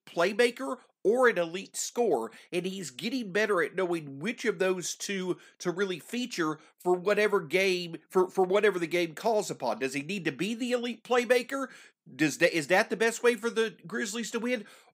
playmaker, or an elite score, and he's getting better at knowing which of those two to really feature for whatever game for for whatever the game calls upon. Does he need to be the elite playmaker? Does that, is that the best way for the Grizzlies to win,